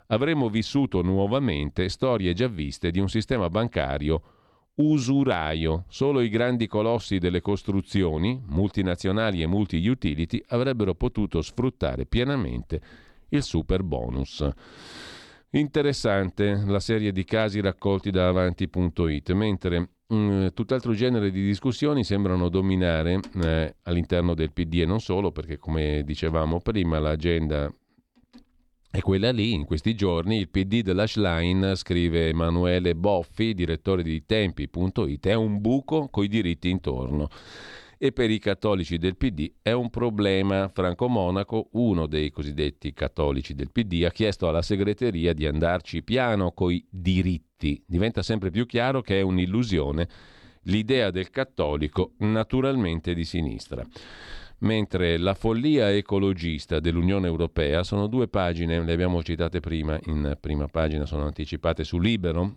avremmo vissuto nuovamente storie già viste di un sistema bancario usuraio. Solo i grandi colossi delle costruzioni, multinazionali e multi utility, avrebbero potuto sfruttare pienamente il super bonus. Interessante la serie di casi raccolti da Avanti.it, mentre mh, tutt'altro genere di discussioni sembrano dominare eh, all'interno del PD e non solo, perché come dicevamo prima l'agenda è quella lì, in questi giorni il PD dell'Ashlein, scrive Emanuele Boffi, direttore di tempi.it, è un buco coi diritti intorno. E per i cattolici del PD è un problema. Franco Monaco, uno dei cosiddetti cattolici del PD, ha chiesto alla segreteria di andarci piano coi diritti. Diventa sempre più chiaro che è un'illusione l'idea del cattolico, naturalmente di sinistra. Mentre la follia ecologista dell'Unione Europea sono due pagine, le abbiamo citate prima in prima pagina, sono anticipate su Libero